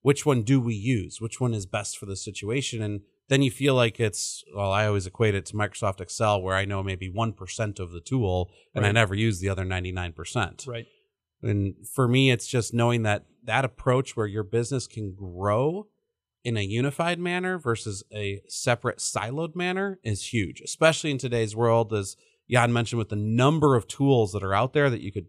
which one do we use? Which one is best for the situation? And then you feel like it's, well, I always equate it to Microsoft Excel where I know maybe 1% of the tool right. and I never use the other 99%. Right. And for me, it's just knowing that that approach where your business can grow. In a unified manner versus a separate, siloed manner is huge, especially in today's world, as Jan mentioned, with the number of tools that are out there that you could